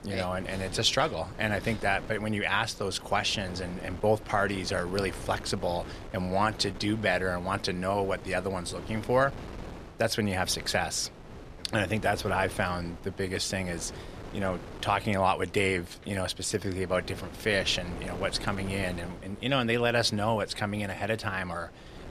You know, and, and it's a struggle. And I think that but when you ask those questions and and both parties are really flexible and want to do better and want to know what the other one's looking for, that's when you have success. Amen. And I think that's what I found the biggest thing is, you know, talking a lot with Dave, you know, specifically about different fish and, you know, what's coming in and and you know, and they let us know what's coming in ahead of time or